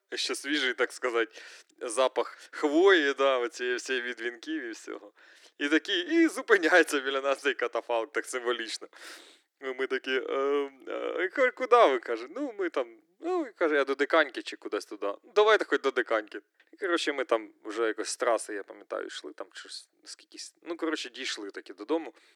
ще свіжий, так сказати, запах хвої, да, оці всі відвінки і всього. І такий, і зупиняється біля нас цей катафалк так символічно. І ми такі, е, е, е, куди ви каже, ну ми там, ну, я каже, я до диканьки чи кудись туди. давайте хоч до диканьки. І, коротше, ми там вже якось з траси, я пам'ятаю, йшли там щось скількись. Ну, коротше, дійшли такі додому,